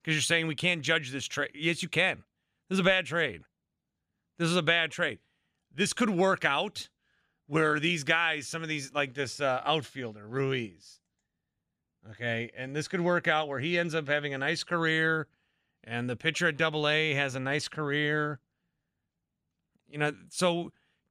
because you're saying we can't judge this trade. Yes, you can. This is a bad trade. This is a bad trade. This could work out where these guys, some of these, like this uh, outfielder Ruiz. Okay, and this could work out where he ends up having a nice career, and the pitcher at double a has a nice career. You know so